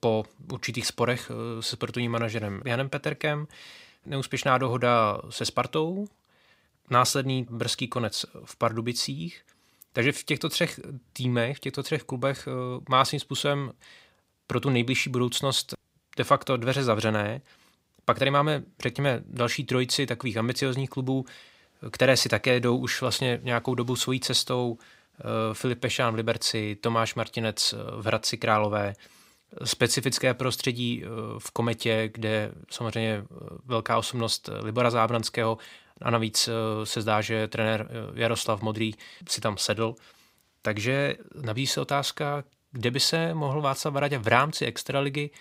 po určitých sporech se sportovním manažerem Janem Peterkem, neúspěšná dohoda se Spartou, následný brzký konec v Pardubicích. Takže v těchto třech týmech, v těchto třech klubech má svým způsobem pro tu nejbližší budoucnost de facto dveře zavřené. Pak tady máme, řekněme, další trojici takových ambiciozních klubů, které si také jdou už vlastně nějakou dobu svojí cestou. Filip Pešán v Liberci, Tomáš Martinec v Hradci Králové, specifické prostředí v Kometě, kde samozřejmě velká osobnost Libora Zábranského a navíc se zdá, že trenér Jaroslav Modrý si tam sedl. Takže navíc se otázka, kde by se mohl Václav Baradě v rámci extraligy